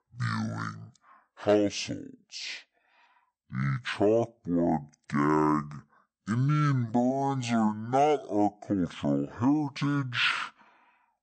viewing households. The chalkboard gag, Indian burns are not our cultural heritage,